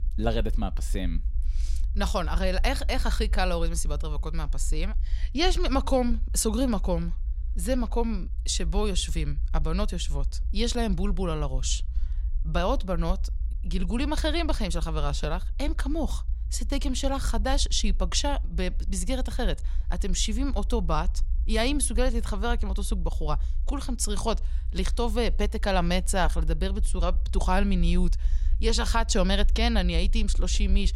לרדת מהפסים. נכון, הרי איך, איך הכי קל להוריד מסיבת רווקות מהפסים? יש מקום, סוגרים מקום, זה מקום שבו יושבים, הבנות יושבות, יש להן בולבול על הראש. באות בנות, גלגולים אחרים בחיים של חברה שלך, הם כמוך. זה תקם שלך חדש שהיא פגשה במסגרת אחרת. אתם שבעים אותו בת, היא האם מסוגלת להתחבר רק עם אותו סוג בחורה. כולכם צריכות לכתוב פתק על המצח, לדבר בצורה פתוחה על מיניות. יש אחת שאומרת, כן, אני הייתי עם 30 איש.